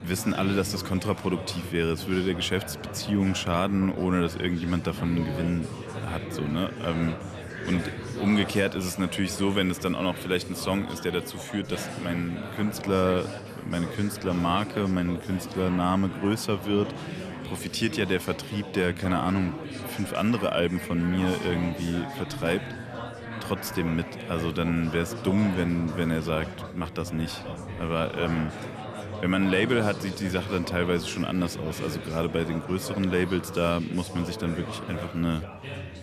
wissen alle, dass das kontraproduktiv wäre. Es würde der Geschäftsbeziehung schaden, ohne dass irgendjemand davon einen Gewinn hat. So ne? Ähm, und umgekehrt ist es natürlich so, wenn es dann auch noch vielleicht ein Song ist, der dazu führt, dass mein Künstler, meine Künstlermarke, mein Künstlername größer wird, profitiert ja der Vertrieb, der keine Ahnung fünf andere Alben von mir irgendwie vertreibt, trotzdem mit. Also dann wäre es dumm, wenn wenn er sagt, mach das nicht. Aber ähm, wenn man ein Label hat, sieht die Sache dann teilweise schon anders aus. Also gerade bei den größeren Labels, da muss man sich dann wirklich einfach eine